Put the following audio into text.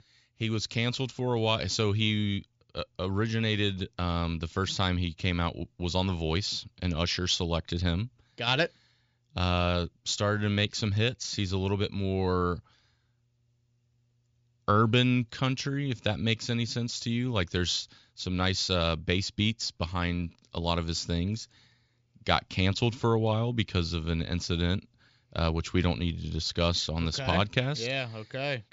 He was canceled for a while, so he originated um, the first time he came out was on the voice and usher selected him got it uh started to make some hits he's a little bit more urban country if that makes any sense to you like there's some nice uh bass beats behind a lot of his things got canceled for a while because of an incident. Uh, which we don't need to discuss on okay. this podcast. Yeah, okay. Gotcha.